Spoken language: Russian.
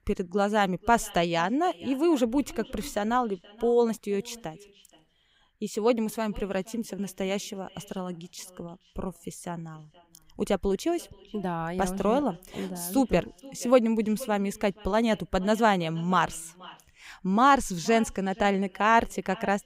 перед глазами постоянно, и вы уже будете как профессионал полностью ее читать. И сегодня мы с вами превратимся в настоящего астрологического профессионала. У тебя получилось? Да, построила? я построила. Уже... Да, Супер. Сегодня мы будем с вами искать планету под названием Марс. Марс в женской натальной карте как